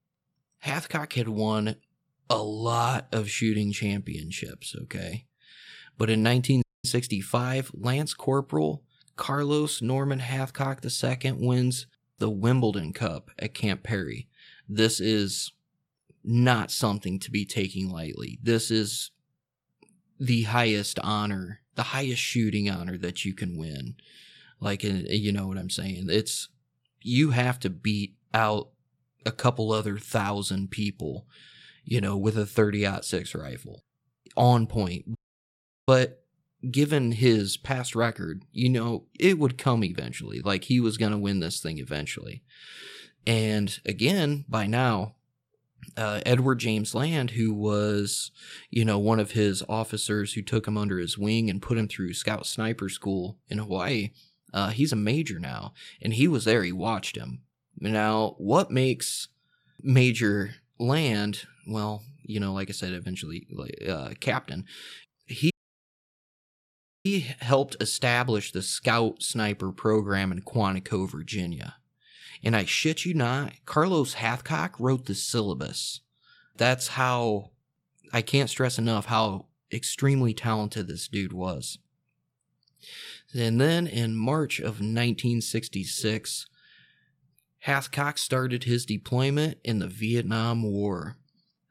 Hathcock had won a lot of shooting championships, okay? But in 1965, Lance Corporal Carlos Norman Hathcock II wins the Wimbledon Cup at Camp Perry. This is. Not something to be taking lightly, this is the highest honor the highest shooting honor that you can win like you know what I'm saying it's you have to beat out a couple other thousand people you know with a thirty out six rifle on point, but given his past record, you know it would come eventually like he was gonna win this thing eventually, and again, by now. Uh, Edward James Land, who was you know one of his officers who took him under his wing and put him through Scout Sniper School in Hawaii. Uh, he's a major now and he was there. he watched him. Now, what makes Major Land, well, you know like I said eventually uh, Captain, he helped establish the Scout Sniper program in Quantico, Virginia. and I shit you not, Carlos Hathcock wrote the syllabus. That's how I can't stress enough how extremely talented this dude was. And then in March of 1966, Hathcock started his deployment in the Vietnam War.